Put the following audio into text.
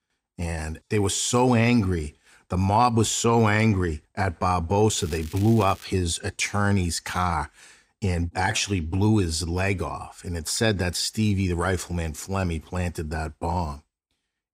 And they were so angry. The mob was so angry at Barbosa, they blew up his attorney's car and actually blew his leg off. And it said that Stevie, the rifleman Flemmy, planted that bomb.